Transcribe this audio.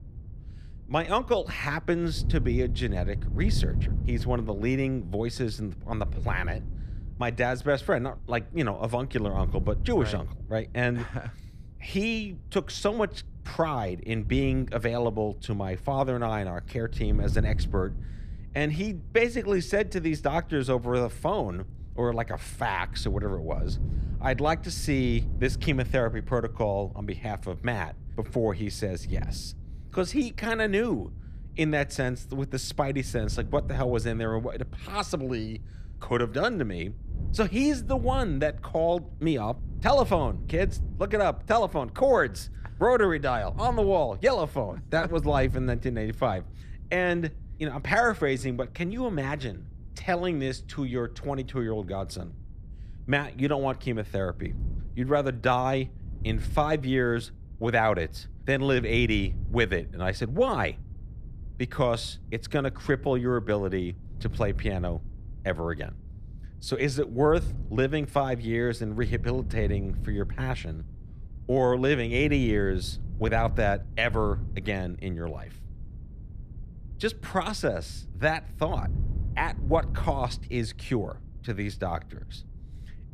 My uncle happens to be a genetic researcher. He's one of the leading voices in the, on the planet. My dad's best friend, not like, you know, avuncular uncle, but Jewish right. uncle, right? And he took so much pride in being available to my father and I and our care team as an expert. And he basically said to these doctors over the phone or like a fax or whatever it was i'd like to see this chemotherapy protocol on behalf of matt before he says yes because he kind of knew in that sense with the spidey sense like what the hell was in there and what it possibly could have done to me so he's the one that called me up telephone kids look it up telephone cords rotary dial on the wall yellow phone that was life in 1985 and you know i'm paraphrasing but can you imagine telling this to your 22 year old godson Matt, you don't want chemotherapy. You'd rather die in five years without it than live 80 with it. And I said, why? Because it's going to cripple your ability to play piano ever again. So is it worth living five years and rehabilitating for your passion or living 80 years without that ever again in your life? Just process that thought. At what cost is cure to these doctors?